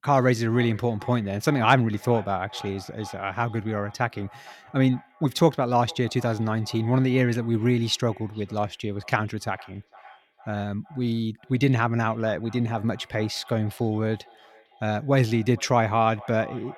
Carl raises a really important point there, and something I haven't really thought about actually is, is uh, how good we are attacking. I mean, we've talked about last year, 2019. One of the areas that we really struggled with last year was counter attacking. Um, we we didn't have an outlet. We didn't have much pace going forward. Uh, Wesley did try hard, but